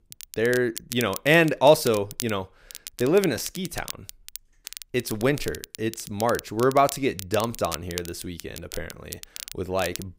they're you know, and also, you know, they live in a ski town. It's winter, it's March. We're about to get dumped on here this weekend, apparently, with like